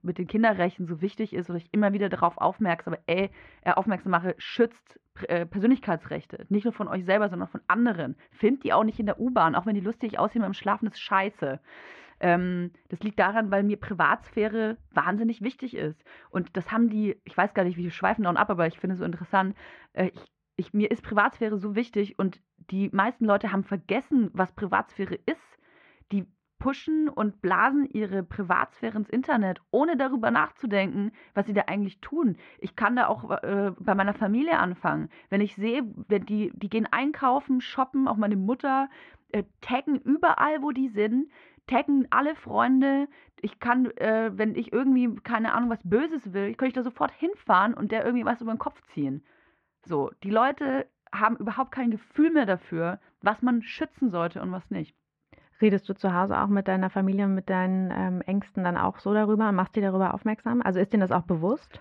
mit den Kinderrechten so wichtig ist und ich immer wieder darauf aufmerkst, aber ey, er aufmerksam mache, schützt äh, Persönlichkeitsrechte. Nicht nur von euch selber, sondern von anderen. Find die auch nicht in der U-Bahn, auch wenn die lustig aussehen beim Schlafen, ist scheiße. Ähm, das liegt daran, weil mir Privatsphäre wahnsinnig wichtig ist. Und das haben die ich weiß gar nicht, wie ich schweifen dann ab, aber ich finde es so interessant. Ich, ich, mir ist Privatsphäre so wichtig, und die meisten Leute haben vergessen, was Privatsphäre ist. Die pushen und blasen ihre Privatsphäre ins Internet, ohne darüber nachzudenken, was sie da eigentlich tun. Ich kann da auch äh, bei meiner Familie anfangen, wenn ich sehe, wenn die die gehen einkaufen, shoppen, auch meine Mutter äh, taggen überall, wo die sind. Tecken alle Freunde. Ich kann, äh, wenn ich irgendwie keine Ahnung was Böses will, kann ich da sofort hinfahren und der irgendwie was über den Kopf ziehen. So, die Leute haben überhaupt kein Gefühl mehr dafür, was man schützen sollte und was nicht. Redest du zu Hause auch mit deiner Familie, mit deinen Ängsten dann auch so darüber? Machst du darüber aufmerksam? Also ist dir das auch bewusst?